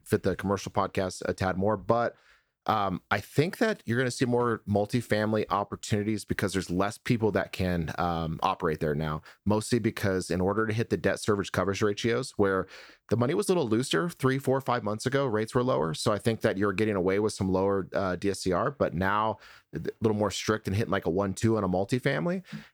fit the commercial podcast a tad more, but um, I think that you're gonna see more multifamily opportunities because there's less people that can um operate there now, mostly because in order to hit the debt service coverage ratios, where the money was a little looser three, four, five months ago, rates were lower. So I think that you're getting away with some lower uh, DSCR, but now a little more strict and hitting like a one-two on a multifamily